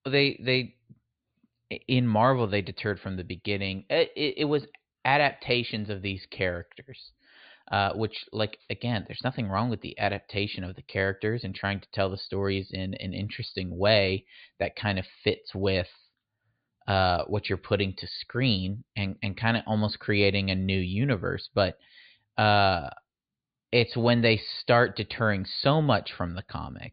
They they in Marvel, they deterred from the beginning. It, it, it was adaptations of these characters, uh, which like, again, there's nothing wrong with the adaptation of the characters and trying to tell the stories in an interesting way that kind of fits with, uh, what you're putting to screen and, and kind of almost creating a new universe. But, uh, it's when they start deterring so much from the